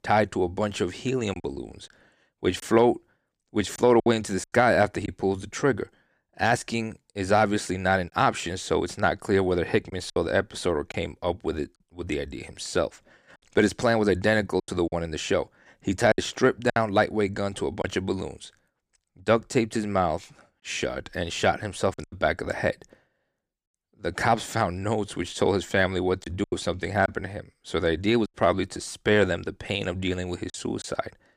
tied to a bunch of helium balloons, which float, which float away into the sky after he pulls the trigger. Asking is obviously not an option, so it's not clear whether Hickman saw the episode or came up with it with the idea himself. But his plan was identical to the one in the show. He tied a stripped-down lightweight gun to a bunch of balloons, duct-taped his mouth shut, and shot himself in the back of the head. The cops found notes which told his family what to do if something happened to him. So the idea was probably to spare them the pain of dealing with his suicide